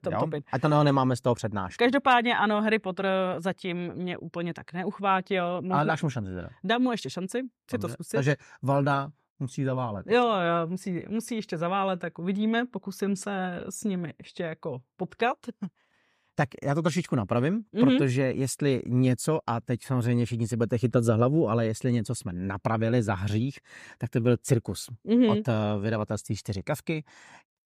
to A to nemáme z toho přednášku. Každopádně ano, Harry Potter zatím mě úplně tak neuchvátil. Ale dáš mu šanci teda. Dám mu ještě šanci, chci tak to zkusit. Takže Valda musí zaválet. Jo, jo musí, musí, ještě zaválet, tak uvidíme. Pokusím se s nimi ještě jako potkat. Tak já to trošičku napravím, mm-hmm. protože jestli něco, a teď samozřejmě všichni si budete chytat za hlavu, ale jestli něco jsme napravili za hřích, tak to byl Cirkus mm-hmm. od vydavatelství 4 kavky,